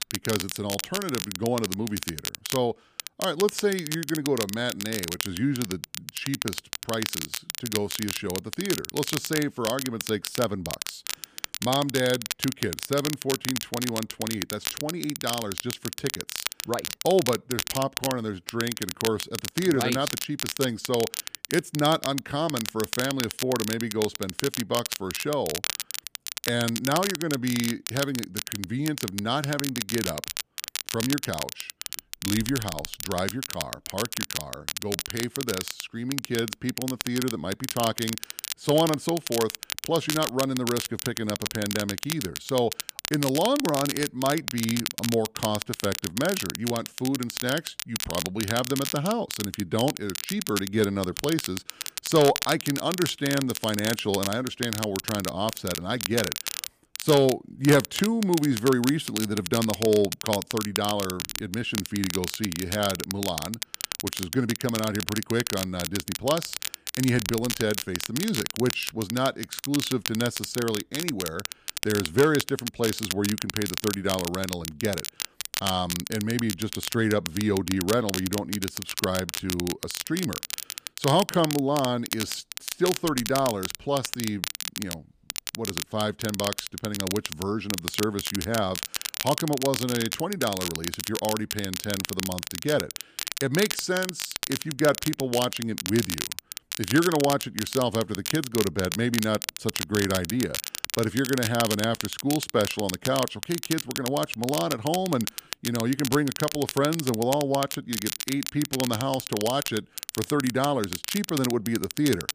because it's an alternative to going to the movie theater. So. All right, let's say you're going to go to a matinee, which is usually the cheapest prices to go see a show at the theater. Let's just say, for argument's sake, seven bucks. Mom, dad, two kids, seven, 14, 21, 28. That's $28 just for tickets. Right. Oh, but there's popcorn and there's drink. And of course, at the theater, they're not the cheapest thing. So it's not uncommon for a family of four to maybe go spend 50 bucks for a show. And now you're going to be having the convenience of not having to get up from your couch. Leave your house, drive your car, park your car, go pay for this. Screaming kids, people in the theater that might be talking, so on and so forth. Plus, you're not running the risk of picking up a pandemic either. So, in the long run, it might be a more cost effective measure. You want food and snacks, you probably have them at the house. And if you don't, it's cheaper to get in other places. So, I can understand the financial and I understand how we're trying to offset, and I get it. So, you have two movies very recently that have done the whole call it $30 admission fee to go see. You had Mulan, which is going to be coming out here pretty quick on uh, Disney Plus, and you had Bill and Ted Face the Music, which was not exclusive to necessarily anywhere. There's various different places where you can pay the $30 rental and get it. Um, And maybe just a straight up VOD rental where you don't need to subscribe to a streamer. So, how come Mulan is still $30 plus the, you know, what is it $5, 10 bucks depending on which version of the service you have how come it wasn't a twenty dollar release if you're already paying ten for the month to get it it makes sense if you've got people watching it with you if you're going to watch it yourself after the kids go to bed maybe not such a great idea but if you're going to have an after school special on the couch okay kids we're going to watch milan at home and you know you can bring a couple of friends and we'll all watch it you get eight people in the house to watch it for thirty dollars it's cheaper than it would be at the theater